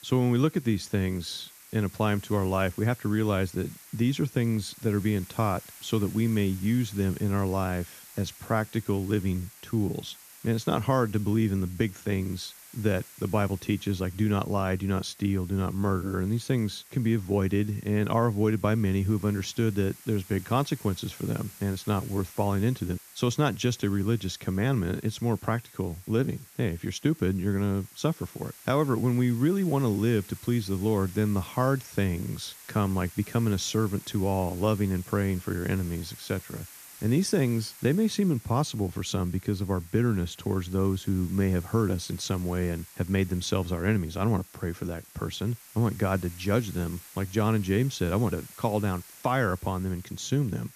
So, when we look at these things and apply them to our life, we have to realize that these are things that are being taught so that we may use them in our life as practical living tools. And it's not hard to believe in the big things that the Bible teaches, like do not lie, do not steal, do not murder. And these things can be avoided and are avoided by many who have understood that there's big consequences for them and it's not worth falling into them. So it's not just a religious commandment, it's more practical living. Hey, if you're stupid, you're going to suffer for it. However, when we really want to live to please the Lord, then the hard things come like becoming a servant to all, loving and praying for your enemies, etc. And these things, they may seem impossible for some because of our bitterness towards those who may have hurt us in some way and have made themselves our enemies. I don't want to pray for that person. I want God to judge them. Like John and James said, I want to call down fire upon them and consume them.